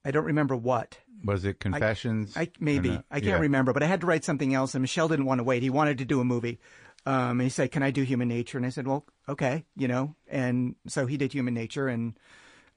I don't remember what. Was it Confessions? I, I, maybe. I can't yeah. remember, but I had to write something else. And Michelle didn't want to wait. He wanted to do a movie. Um, and he said, Can I do Human Nature? And I said, Well, okay, you know. And so he did Human Nature. And.